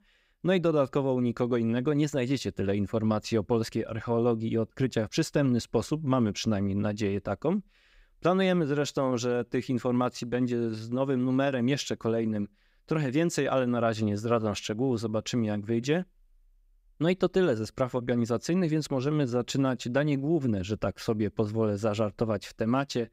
No i dodatkowo u nikogo innego nie znajdziecie tyle informacji o polskiej archeologii i odkryciach w przystępny sposób. Mamy przynajmniej nadzieję taką. Planujemy zresztą, że tych informacji będzie z nowym numerem, jeszcze kolejnym trochę więcej, ale na razie nie zdradzam szczegółów. Zobaczymy, jak wyjdzie. No, i to tyle ze spraw organizacyjnych, więc możemy zaczynać danie główne, że tak sobie pozwolę zażartować w temacie.